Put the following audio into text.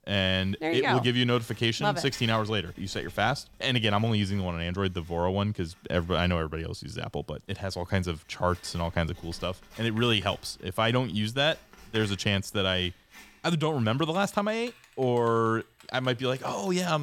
and it go. will give you a notification Love sixteen it. hours later. You set your fast. And again, I'm only using the one on Android, the Vora one because I know everybody else uses Apple, but it has all kinds of charts and all kinds of cool stuff. And it really helps. If I don't use that, there's a chance that I either don't remember the last time I ate or i might be like oh yeah I'm,